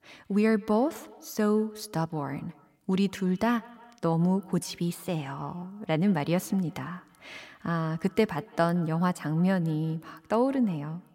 We are both so stubborn. 우리 둘다 너무 고집이 세요. 라는 말이었습니다. 아, 그때 봤던 영화 장면이 막 떠오르네요.